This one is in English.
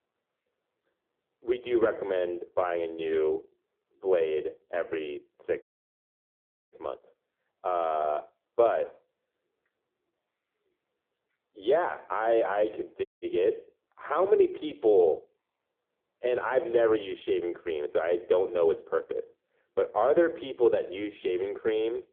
We do recommend buying a new blade every six months. Uh, but yeah, I, I could dig it. How many people, and I've never used shaving cream, so I don't know its purpose, but are there people that use shaving cream